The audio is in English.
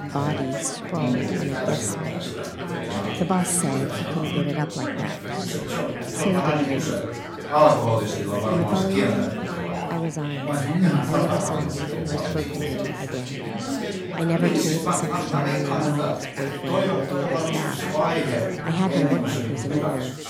body sprawled on a guest bed. The boss said he couldn't get it up like that, so he didn't rape me. And the following day, I resigned. I never saw him nor spoke to him again. I never told the secretary or my ex boyfriend or the other staff. I had my work papers in order,